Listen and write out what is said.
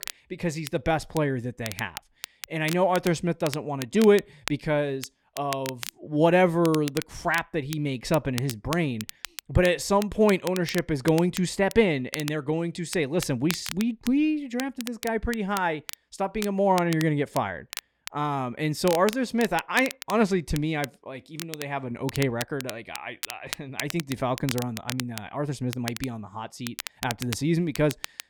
because he's the best player that they have and i know arthur smith doesn't want to do it because of whatever the crap that he makes up in his brain, but at some point ownership is going to step in and they're going to say, "Listen, we we, we drafted this guy pretty high. Stop being a moron, or you're going to get fired." Um, and so Arthur Smith, I, I honestly, to me, I've like even though they have an okay record, like I I, I think the Falcons are on the. I mean, uh, Arthur Smith might be on the hot seat after the season because